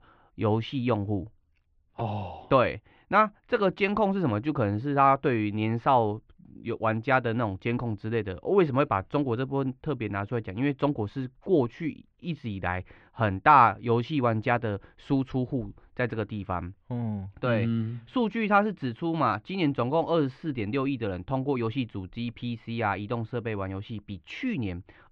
游戏用户。哦、oh.，对，那这个监控是什么？就可能是他对于年少。有玩家的那种监控之类的，我、哦、为什么会把中国这部分特别拿出来讲？因为中国是过去。一直以来很大游戏玩家的输出户在这个地方，嗯，对，数据它是指出嘛，今年总共二十四点六亿的人通过游戏主机、PC 啊、移动设备玩游戏，比去年